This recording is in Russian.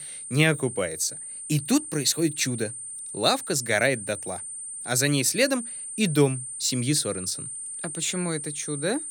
не окупается. И тут происходит чудо. Лавка сгорает дотла а за ней следом и дом семьи Соренсон. А почему это чудо?